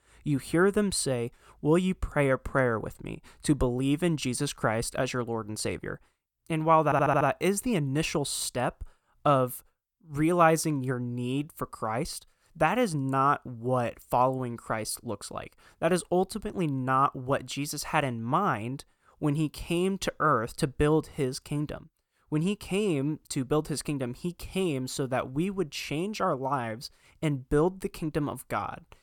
you hear them say, Will you pray a prayer with me to believe in Jesus Christ as your Lord and Savior? And while that is the initial step of realizing your need for Christ, that is not what following Christ looks like. That is ultimately not what Jesus had in mind when he came to earth to build his kingdom. When he came to build his kingdom, he came so that we would change our lives and build the kingdom of God.